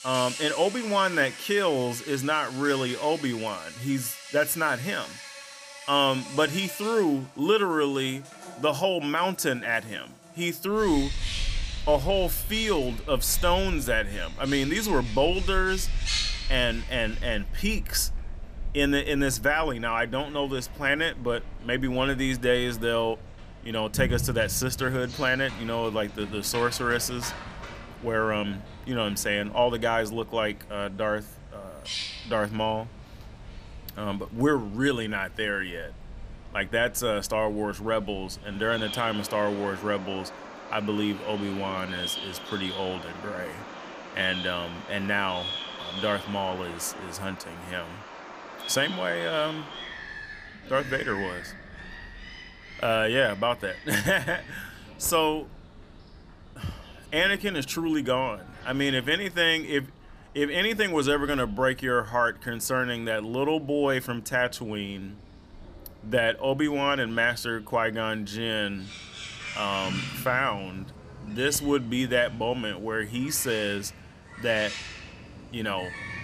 Um, an obi-wan that kills is not really obi-wan. he's that's not him. Um, but he threw literally the whole mountain at him. He threw a whole field of stones at him. I mean, these were boulders and and and peaks in the, in this valley now I don't know this planet but maybe one of these days they'll you know take us to that sisterhood planet you know like the, the sorceresses where um you know what I'm saying all the guys look like uh Darth uh Darth Maul um but we're really not there yet like that's uh, Star Wars Rebels and during the time of Star Wars Rebels I believe Obi-Wan is is pretty old and gray and um and now um, Darth Maul is is hunting him same way um Darth Vader was. Uh yeah, about that. so Anakin is truly gone. I mean, if anything if if anything was ever going to break your heart concerning that little boy from Tatooine that Obi-Wan and Master Qui-Gon Jin um found, this would be that moment where he says that you know,